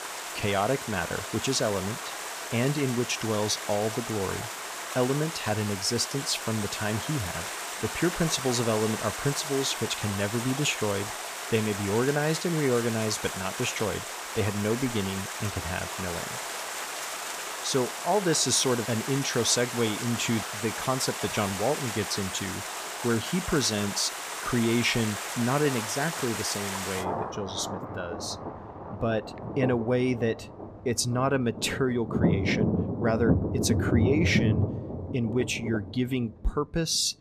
chaotic matter, which is element. And in which dwells all the glory. Element had an existence from the time he had. The pure principles of element are principles which can never be destroyed. They may be organized and reorganized, but not destroyed. They had no beginning and can have no end. So, all this is sort of an intro segue into the concept that John Walton gets into, where he presents creation not in exactly the same way that Joseph Smith does, but in a way that. It's not a material creation. Rather, it's a creation in which you're giving purpose,